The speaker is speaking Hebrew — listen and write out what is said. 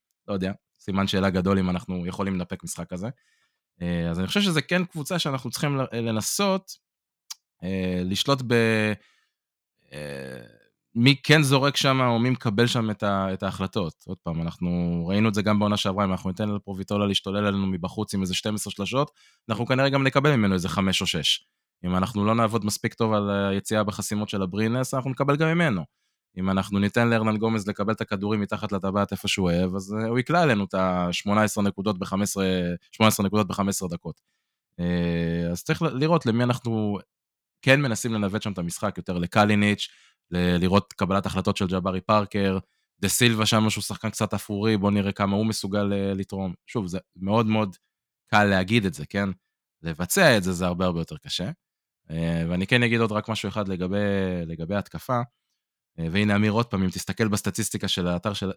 לא יודע סימן שאלה גדול אם אנחנו יכולים לנפק משחק כזה uh, אז אני חושב שזה כן קבוצה שאנחנו צריכים לנסות uh, לשלוט ב... Uh, מי כן זורק שם או מי מקבל שם את ההחלטות. עוד פעם, אנחנו ראינו את זה גם בעונה שעבריים, אנחנו ניתן לפרוביטולה להשתולל עלינו מבחוץ עם איזה 12 שלשות, אנחנו כנראה גם נקבל ממנו איזה 5 או 6. אם אנחנו לא נעבוד מספיק טוב על היציאה בחסימות של הברינס, אנחנו נקבל גם ממנו. אם אנחנו ניתן לארנן גומז לקבל את הכדורים מתחת לטבעת איפה שהוא אוהב, אז הוא יכלה עלינו את ה-18 נקודות ב-15, 18 נקודות ב-15 ב- דקות. אז צריך לראות למי אנחנו כן מנסים לנווט שם את המשחק יותר, לקליניץ לראות קבלת החלטות של ג'אברי פארקר, דה סילבה שם, שהוא שחקן קצת אפורי, בוא נראה כמה הוא מסוגל לתרום. שוב, זה מאוד מאוד קל להגיד את זה, כן? לבצע את זה זה הרבה הרבה יותר קשה. ואני כן אגיד עוד רק משהו אחד לגבי, לגבי התקפה, והנה אמיר עוד פעם, אם תסתכל בסטטיסטיקה של